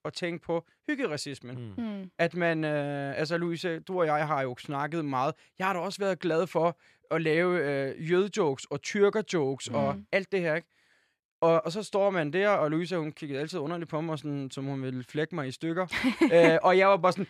at tænke på hyggeracismen. Mm. Mm. At man, øh, altså Louise, du og jeg har jo snakket meget. Jeg har da også været glad for at lave øh, jødjokes og tyrkerjokes mm. og alt det her, ikke? Og, og så står man der, og Louise, hun kigger altid underligt på mig, sådan, som hun ville flække mig i stykker. Æ, og jeg var bare sådan,